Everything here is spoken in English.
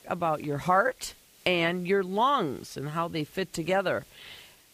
about your heart and your lungs and how they fit together